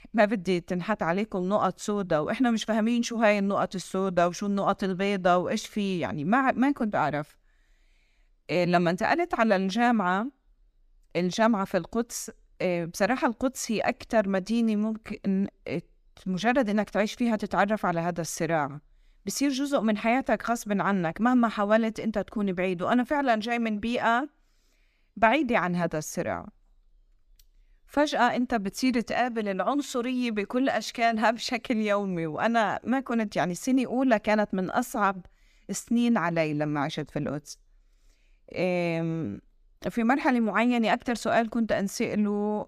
ما بدي تنحط عليكم نقط سودة وإحنا مش فاهمين شو هاي النقط السودة وشو النقط البيضة وإيش في يعني ما, ع... ما كنت أعرف إيه لما انتقلت على الجامعة الجامعة في القدس إيه بصراحة القدس هي أكثر مدينة ممكن إت... مجرد إنك تعيش فيها تتعرف على هذا الصراع بصير جزء من حياتك خاصاً عنك مهما حاولت انت تكون بعيد وانا فعلا جاي من بيئه بعيده عن هذا الصراع فجاه انت بتصير تقابل العنصريه بكل اشكالها بشكل يومي وانا ما كنت يعني سنه اولى كانت من اصعب السنين علي لما عشت في القدس في مرحلة معينة أكثر سؤال كنت أنسأله